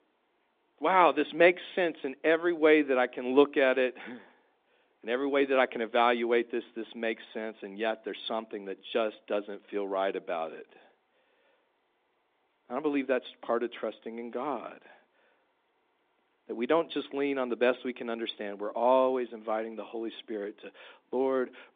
wow this makes sense in every way that i can look at it In every way that I can evaluate this, this makes sense, and yet there's something that just doesn't feel right about it. And I don't believe that's part of trusting in God. That we don't just lean on the best we can understand, we're always inviting the Holy Spirit to, Lord,